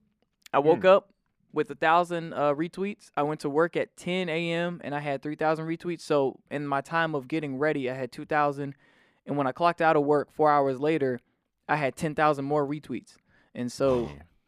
I woke mm. up. With a thousand uh, retweets, I went to work at 10 a.m. and I had 3,000 retweets. So in my time of getting ready, I had 2,000, and when I clocked out of work four hours later, I had 10,000 more retweets. And so yeah.